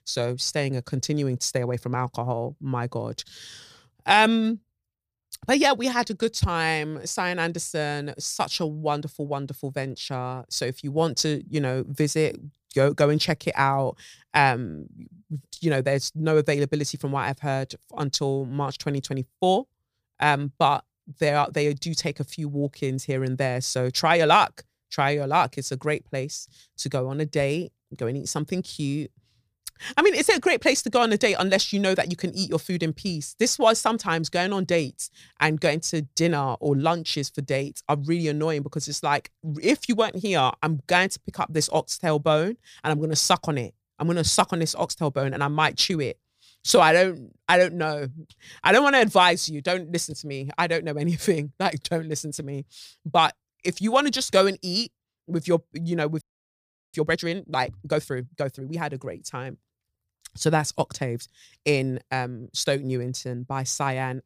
So staying a continuing to stay away from alcohol, my God. Um but yeah, we had a good time, cyan Anderson, such a wonderful, wonderful venture. So if you want to you know visit go go and check it out um you know, there's no availability from what I've heard until march twenty twenty four um but there are they do take a few walk-ins here and there, so try your luck, try your luck. it's a great place to go on a date, go and eat something cute. I mean, it's a great place to go on a date unless you know that you can eat your food in peace. This was sometimes going on dates and going to dinner or lunches for dates are really annoying because it's like if you weren't here, I'm going to pick up this oxtail bone and I'm gonna suck on it. I'm gonna suck on this oxtail bone and I might chew it. So I don't I don't know. I don't wanna advise you. Don't listen to me. I don't know anything. Like don't listen to me. But if you wanna just go and eat with your you know, with your brethren, like go through, go through. We had a great time. So that's Octaves in um, Stoke Newington by Cyan